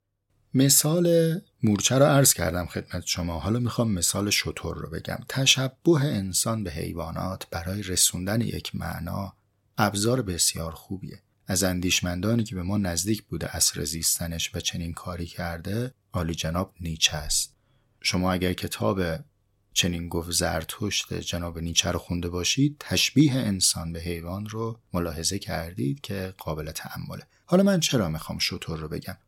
مثال مورچه رو عرض کردم خدمت شما حالا میخوام مثال شطور رو بگم تشبه انسان به حیوانات برای رسوندن یک معنا ابزار بسیار خوبیه از اندیشمندانی که به ما نزدیک بوده اصر زیستنش و چنین کاری کرده آلی جناب نیچه است شما اگر کتاب چنین گفت زرتشت جناب نیچه رو خونده باشید تشبیه انسان به حیوان رو ملاحظه کردید که قابل تعمله حالا من چرا میخوام شطور رو بگم